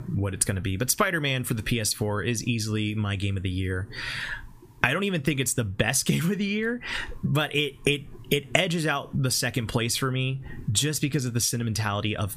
what it's gonna be but spider-man for the ps4 is easily my game of the year i don't even think it's the best game of the year but it it it edges out the second place for me just because of the sentimentality of